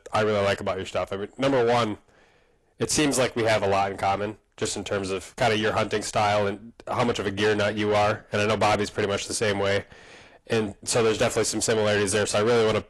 I really like about your stuff. I mean, number one, it seems like we have a lot in common just in terms of kind of your hunting style and how much of a gear nut you are. And I know Bobby's pretty much the same way. And so there's definitely some similarities there. So I really want